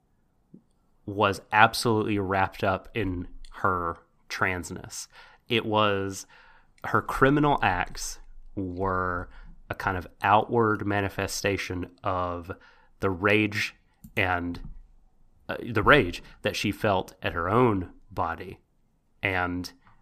was absolutely wrapped up in her transness it was her criminal acts were a kind of outward manifestation of the rage and uh, the rage that she felt at her own body and